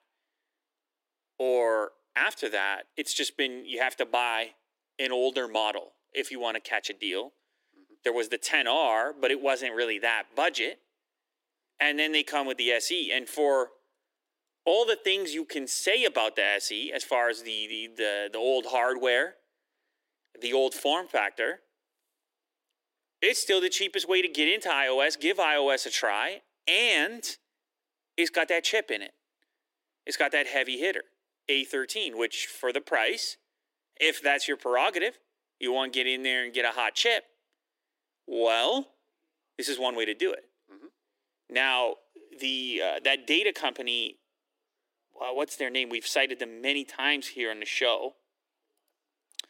or after that, it's just been you have to buy an older model if you want to catch a deal. Mm-hmm. There was the 10R, but it wasn't really that budget. And then they come with the SE. And for all the things you can say about the SE, as far as the, the, the, the old hardware, the old form factor, it's still the cheapest way to get into iOS, give iOS a try. And. It's got that chip in it. It's got that heavy hitter, A13, which for the price, if that's your prerogative, you want to get in there and get a hot chip. Well, this is one way to do it. Mm-hmm. Now, the uh, that data company, well, what's their name? We've cited them many times here on the show.